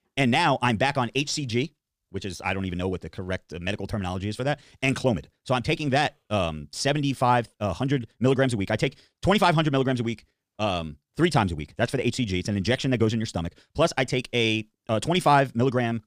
And now I'm back on HCG. Which is, I don't even know what the correct medical terminology is for that, and Clomid. So I'm taking that um, 7500 milligrams a week. I take 2500 milligrams a week, um, three times a week. That's for the HCG, it's an injection that goes in your stomach. Plus, I take a, a 25 milligram